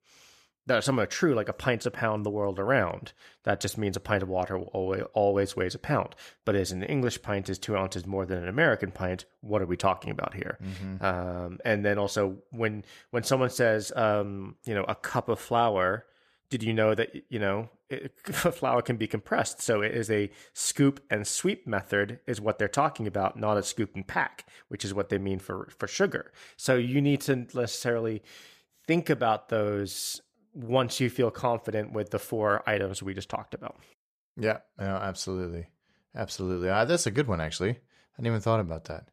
that are somewhat true, like a pint's a pound the world around. That just means a pint of water will always, always weighs a pound. But as an English pint is two ounces more than an American pint, what are we talking about here? Mm-hmm. Um, and then also when when someone says, um, you know, a cup of flour, did you know that you know. It, flour can be compressed, so it is a scoop and sweep method is what they're talking about, not a scoop and pack, which is what they mean for for sugar. So you need to necessarily think about those once you feel confident with the four items we just talked about. Yeah, no, absolutely, absolutely. Uh, that's a good one, actually. I had not even thought about that.